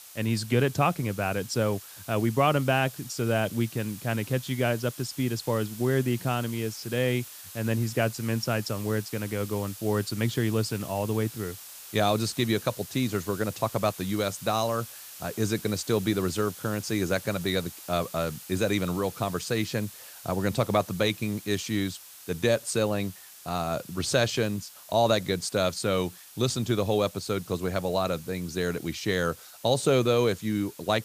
and he's good at talking about it. So uh, we brought him back so that we can kind of catch you guys up to speed as far as where the economy is today. And then he's got some insights on where it's going to go going forward. So make sure you listen all the way through. Yeah, I'll just give you a couple teasers. We're going to talk about the US dollar. Uh, is it going to still be the reserve currency? Is that going to be? A, a, a, is that even a real conversation? Uh, we're going to talk about the banking issues. The debt selling, uh, recessions, all that good stuff. So listen to the whole episode because we have a lot of things there that we share. Also, though, if you